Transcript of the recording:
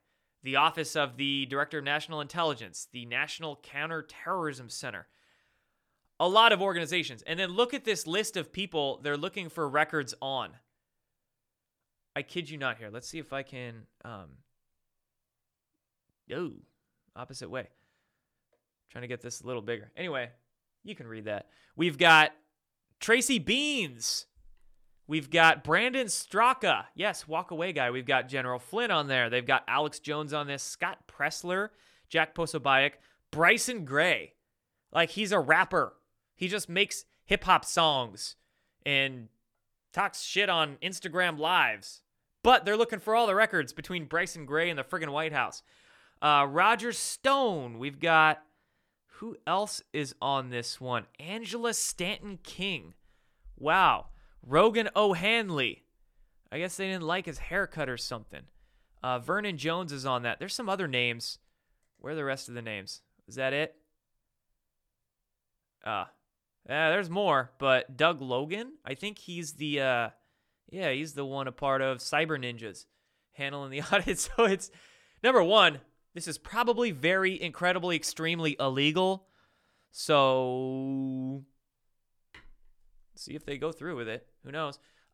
the Office of the Director of National Intelligence, the National Counterterrorism Center, a lot of organizations. And then look at this list of people they're looking for records on. I kid you not, here. Let's see if I can. Um, oh, opposite way. I'm trying to get this a little bigger. Anyway, you can read that. We've got tracy beans we've got brandon straka yes walk away guy we've got general flynn on there they've got alex jones on this scott pressler jack Posobiec, bryson gray like he's a rapper he just makes hip-hop songs and talks shit on instagram lives but they're looking for all the records between bryson gray and the friggin' white house uh roger stone we've got who else is on this one? Angela Stanton King. Wow. Rogan O'Hanley. I guess they didn't like his haircut or something. Uh, Vernon Jones is on that. There's some other names. Where are the rest of the names? Is that it? Uh. Yeah, there's more, but Doug Logan. I think he's the uh, yeah, he's the one a part of Cyber Ninjas handling the audit. so it's number one. This is probably very incredibly extremely illegal. So see if they go through with it. Who knows?